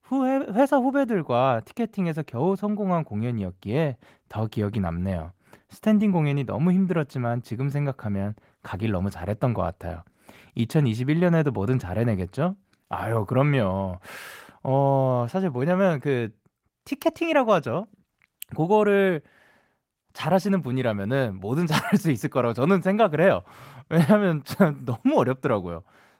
회사 후배들과 티켓팅에서 겨우 성공한 공연이었기에 더 기억이 남네요. 스탠딩 공연이 너무 힘들었지만 지금 생각하면 가길 너무 잘했던 것 같아요. 2021년에도 뭐든 잘해내겠죠? 아유, 그럼요. 어, 사실 뭐냐면 그 티켓팅이라고 하죠. 그거를 잘하시는 분이라면은 뭐든 잘할 수 있을 거라고 저는 생각을 해요. 왜냐면 하 너무 어렵더라고요.